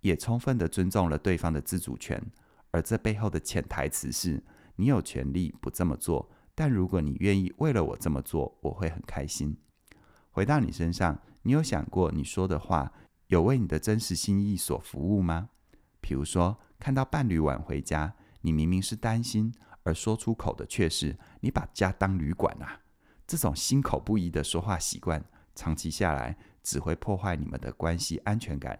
也充分的尊重了对方的自主权。而这背后的潜台词是：你有权利不这么做，但如果你愿意为了我这么做，我会很开心。回到你身上，你有想过你说的话有为你的真实心意所服务吗？比如说，看到伴侣晚回家，你明明是担心。而说出口的却是“你把家当旅馆啊”，这种心口不一的说话习惯，长期下来只会破坏你们的关系安全感